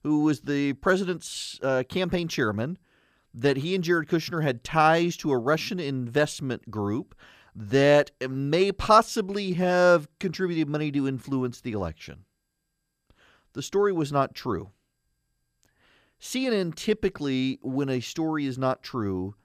who was the president's uh, campaign chairman, that he and Jared Kushner had ties to a Russian investment group that may possibly have contributed money to influence the election. The story was not true. CNN typically, when a story is not true,